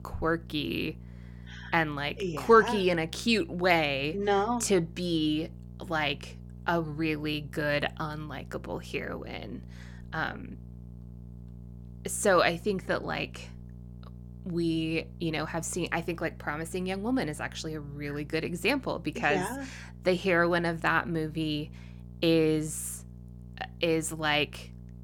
quirky and like yeah. quirky in a cute way, no to be like a really good, unlikable heroine, um. So I think that like we you know have seen I think like Promising Young Woman is actually a really good example because yeah. the heroine of that movie is is like